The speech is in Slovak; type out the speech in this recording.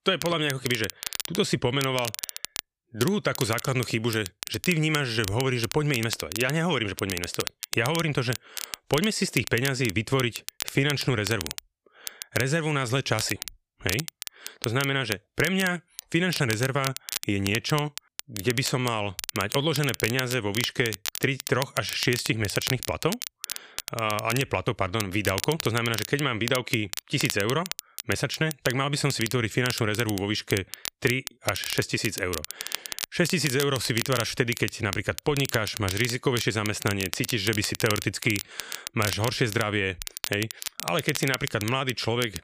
to je podľa mňa ako chyba, že túto si pomenoval druhú takú základnú chybu, že, že ty vnímaš, že hovoríš, že poďme investovať. Ja nehovorím, že poďme investovať. Ja hovorím to, že poďme si z tých peňazí vytvoriť finančnú rezervu. Rezervu na zlé časy. Hej? To znamená, že pre mňa finančná rezerva je niečo, kde by som mal mať odložené peniaze vo výške... 3, 3 až 6 mesačných platov, a nie platov, pardon, výdavkov. To znamená, že keď mám výdavky 1000 eur mesačné, tak mal by som si vytvoriť finančnú rezervu vo výške 3 až 6 tisíc eur. 6 tisíc eur si vytváraš vtedy, keď napríklad podnikáš, máš rizikovejšie zamestnanie, cítiš, že by si teoreticky máš horšie zdravie, hej. Ale keď si napríklad mladý človek,